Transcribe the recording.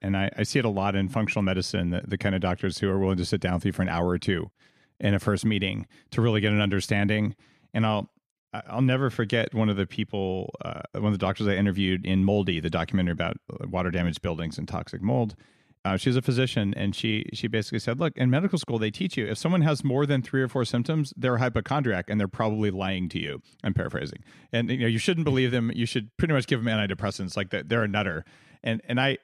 and i, I see it a lot in functional medicine the, the kind of doctors who are willing to sit down with you for an hour or two in a first meeting to really get an understanding and i'll I'll never forget one of the people, uh, one of the doctors I interviewed in Moldy, the documentary about water-damaged buildings and toxic mold. Uh, she was a physician, and she she basically said, "Look, in medical school they teach you if someone has more than three or four symptoms, they're hypochondriac and they're probably lying to you." I'm paraphrasing, and you know you shouldn't believe them. You should pretty much give them antidepressants, like they're, they're a nutter. And and I